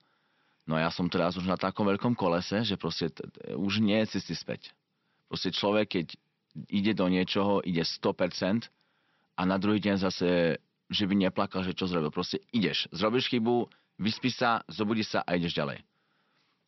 No a ja som teraz už na takom veľkom kolese, že proste t- už nie je cesti späť. Proste človek, keď ide do niečoho, ide 100% a na druhý deň zase, že by neplakal, že čo zrobil. Proste ideš, zrobíš chybu, vyspí sa, zobudíš sa a ideš ďalej.